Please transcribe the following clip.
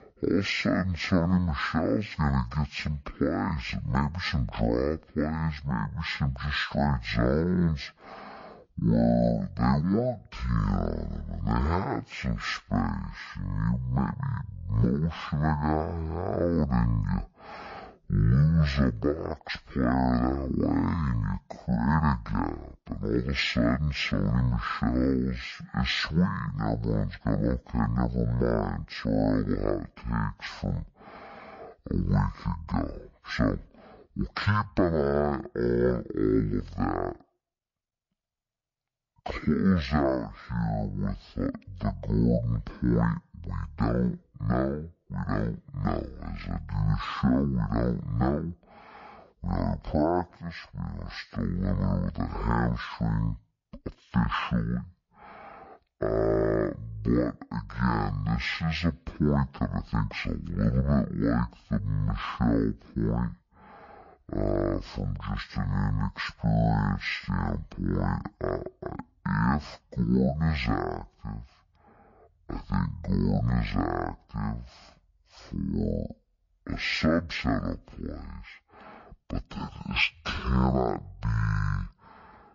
all of a sudden, sony michelle's going to get some plays, maybe some draw plays, maybe some just straight zones where they weren't teeing on him and they had some space, and you maybe motion a guy out and you lose a Box player that way, and you create a gap, and all of a sudden, Sony Michelle's is sweet, and everyone's going, "Okay, never mind." Sorry, all the hot takes from a week ago. So, we'll keep an eye on all of that. Close out here with uh, the Gordon point. We don't know. We don't know. As I do the show, we don't know. We know he practice. We know he's still limited with a hamstring officially. Uh, but again, this is a point that I think is a little bit like the Michelle point uh, from just an inexperienced standpoint. I, I, if Gordon is active, I think Gordon is active for a subset of plays but that this cannot be